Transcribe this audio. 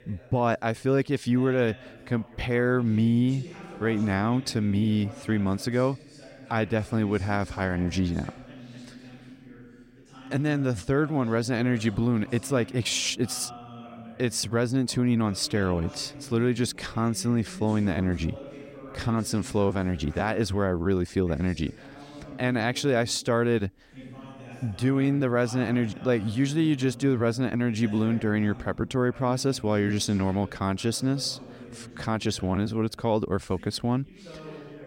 but i feel like if you were to compare me right now to me 3 months ago i definitely would have higher energy now and then the third one resonant energy balloon it's like it's, it's it's resonant tuning on steroids. It's literally just constantly flowing the energy, constant flow of energy. That is where I really feel the energy. And actually, I started doing the resonant energy. Like, usually you just do the resonant energy balloon during your preparatory process while you're just in normal consciousness. F- conscious one is what it's called, or focus one.